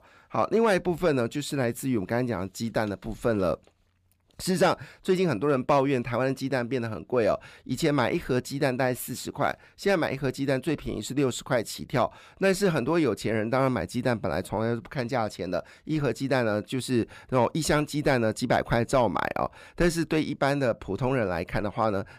。好，另外一部分呢，就是来自于我们刚才讲的鸡蛋的部分了。事实上，最近很多人抱怨台湾的鸡蛋变得很贵哦。以前买一盒鸡蛋大概四十块，现在买一盒鸡蛋最便宜是六十块起跳。但是很多有钱人当然买鸡蛋，本来从来是不看价钱的。一盒鸡蛋呢，就是那种一箱鸡蛋呢几百块照买哦，但是对一般的普通人来看的话呢